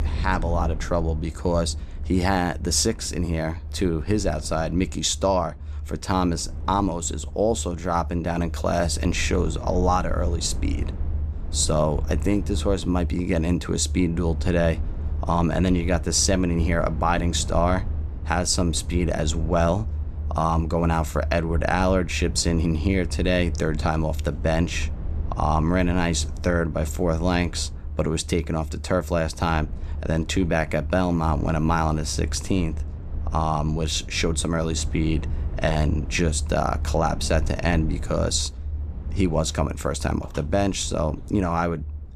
have a lot of trouble because he had the six in here to his outside. Mickey Star for Thomas Amos is also dropping down in class and shows a lot of early speed. So I think this horse might be getting into a speed duel today. Um, and then you got the seven in here, Abiding Star has some speed as well. Um, going out for Edward Allard, ships in here today, third time off the bench. Um, ran a nice third by fourth lengths but it was taken off the turf last time and then two back at Belmont went a mile on the 16th um, which showed some early speed and just uh, collapsed at the end because he was coming first time off the bench so you know I would